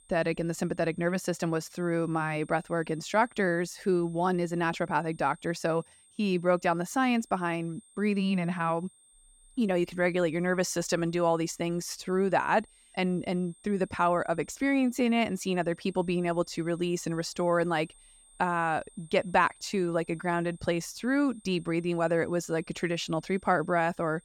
and the sympathetic nervous system was through my breathwork instructors, who one is a naturopathic doctor. So he broke down the science behind breathing and how, you know, you can regulate your nervous system and do all these things through that, and and through the power of experiencing it and seeing other people being able to release and restore and like, uh get back to like a grounded place through deep breathing, whether it was like a traditional three-part breath or.